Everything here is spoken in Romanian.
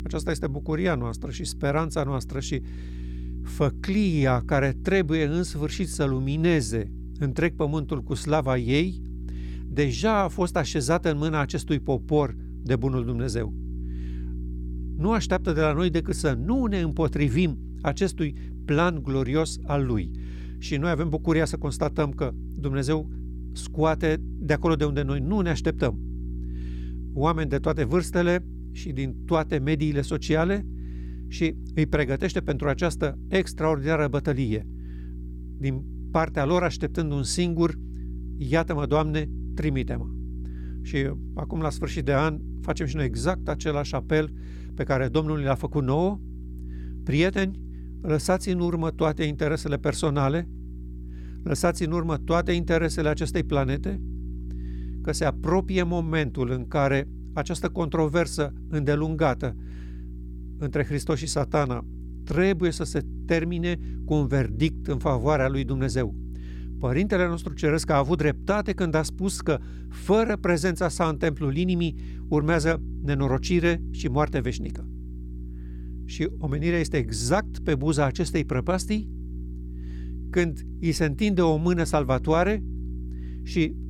Aceasta este bucuria noastră și speranța noastră și făclia care trebuie în sfârșit să lumineze întreg pământul cu slava ei, deja a fost așezată în mâna acestui popor de Bunul Dumnezeu. Nu așteaptă de la noi decât să nu ne împotrivim acestui plan glorios al Lui. Și noi avem bucuria să constatăm că Dumnezeu scoate de acolo de unde noi nu ne așteptăm. Oameni de toate vârstele, și din toate mediile sociale și îi pregătește pentru această extraordinară bătălie. Din partea lor așteptând un singur, iată-mă, Doamne, trimite-mă. Și acum, la sfârșit de an, facem și noi exact același apel pe care Domnul l a făcut nouă. Prieteni, lăsați în urmă toate interesele personale, lăsați în urmă toate interesele acestei planete, că se apropie momentul în care această controversă îndelungată între Hristos și Satana trebuie să se termine cu un verdict în favoarea lui Dumnezeu. Părintele nostru ceresc a avut dreptate când a spus că, fără prezența sa în templul inimii, urmează nenorocire și moarte veșnică. Și omenirea este exact pe buza acestei prăpastii? Când îi se întinde o mână salvatoare și